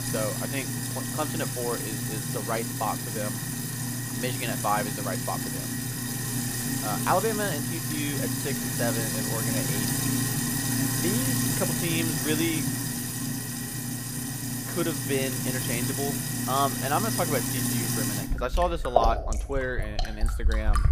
So I think Clemson at four is is the right spot for them. Michigan at five is the right spot for them. Uh, Alabama and TCU at six and seven, and Oregon at eight. These couple teams really could have been interchangeable. Um, and I'm going to talk about TCU for a minute because I saw this a lot on Twitter and, and Instagram.